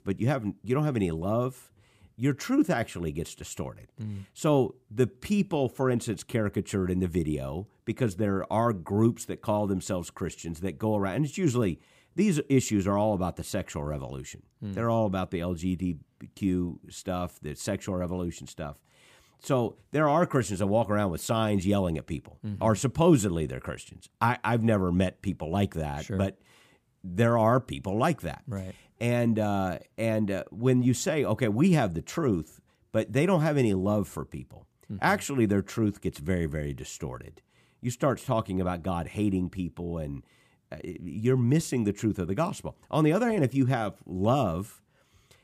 but you have you don't have any love," your truth actually gets distorted. Mm. So the people, for instance, caricatured in the video, because there are groups that call themselves Christians that go around, and it's usually these issues are all about the sexual revolution. Mm. They're all about the LGBTQ stuff, the sexual revolution stuff. So there are Christians that walk around with signs yelling at people, mm-hmm. or supposedly they're Christians. I, I've never met people like that, sure. but there are people like that. Right. And, uh, and uh, when you say, okay, we have the truth, but they don't have any love for people, mm-hmm. actually their truth gets very, very distorted. You start talking about God hating people, and uh, you're missing the truth of the gospel. On the other hand, if you have love